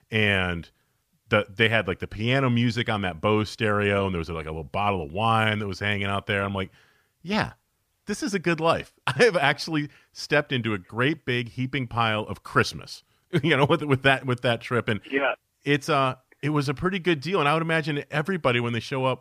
And the, they had like the piano music on that bow stereo. And there was like a little bottle of wine that was hanging out there. I'm like, yeah, this is a good life. I have actually stepped into a great big heaping pile of Christmas, you know, with, with that, with that trip. And yeah. it's, uh, it was a pretty good deal. And I would imagine everybody, when they show up